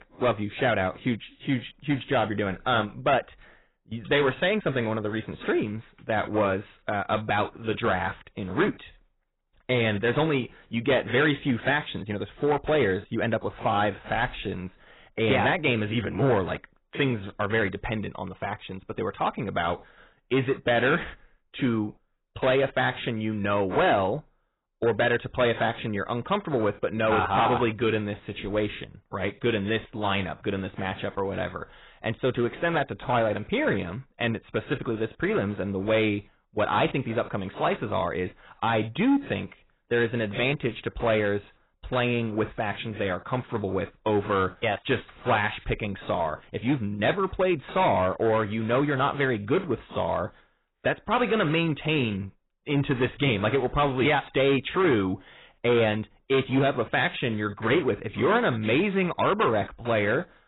love you, shout out, huge, huge, huge job you're doing. Um, but they were saying something in one of the recent streams that was uh, about the draft in root. And there's only, you get very few factions. You know, there's four players, you end up with five factions. And yeah. that game is even more like things are very dependent on the factions. But they were talking about is it better to play a faction you know well or better to play a faction you're uncomfortable with but know uh-huh. is probably good in this situation, right? Good in this lineup, good in this matchup or whatever. And so to extend that to Twilight Imperium and it's specifically this prelims and the way. What I think these upcoming slices are is I do think there is an advantage to players playing with factions they are comfortable with over yes. just flash picking SAR. If you've never played SAR or you know you're not very good with SAR, that's probably going to maintain into this game. Like it will probably yeah. stay true. And if you have a faction you're great with, if you're an amazing Arborek player,